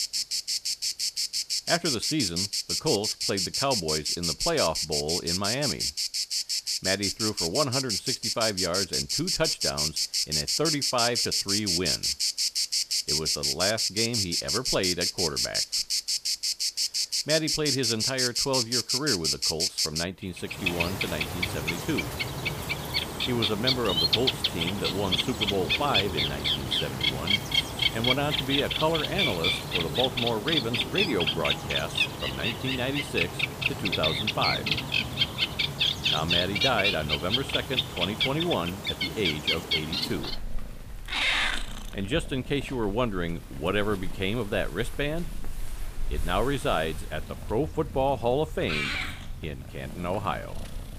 After the season, the Colts played the Cowboys in the Playoff Bowl in Miami. Matty threw for 165 yards and two touchdowns in a 35-3 win. It was the last game he ever played at quarterback. Matty played his entire 12-year career with the Colts from 1961 to 1972. He was a member of the Colts team that won Super Bowl V in 1971, and went on to be a color analyst for the Baltimore Ravens radio broadcasts from 1996 to 2005. Tom Maddie died on November 2, 2021, at the age of 82. And just in case you were wondering, whatever became of that wristband? It now resides at the Pro Football Hall of Fame in Canton, Ohio.